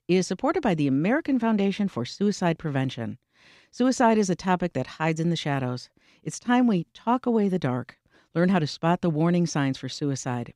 is supported by the american foundation for suicide prevention suicide is a topic that hides in the shadows it's time we talk away the dark learn how to spot the warning signs for suicide